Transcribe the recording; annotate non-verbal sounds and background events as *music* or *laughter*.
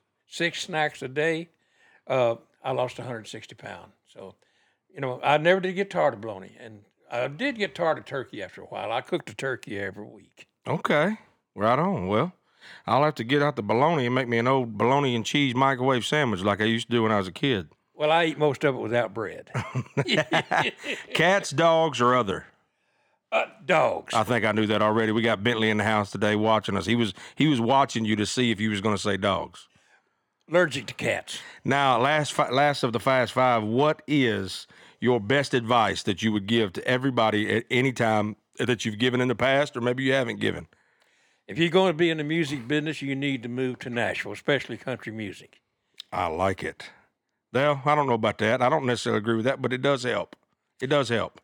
six snacks a day, uh, I lost 160 pounds. So, you know, I never did get tired of bologna, and I did get tired of turkey after a while. I cooked a turkey every week. Okay, right on. Well, I'll have to get out the bologna and make me an old bologna and cheese microwave sandwich like I used to do when I was a kid. Well, I eat most of it without bread. *laughs* *laughs* Cats, dogs, or other? Uh, dogs. I think I knew that already. We got Bentley in the house today, watching us. He was he was watching you to see if you was going to say dogs. Allergic to cats. Now, last fi- last of the fast five. What is your best advice that you would give to everybody at any time that you've given in the past, or maybe you haven't given? If you're going to be in the music business, you need to move to Nashville, especially country music. I like it. Well, I don't know about that. I don't necessarily agree with that, but it does help. It does help.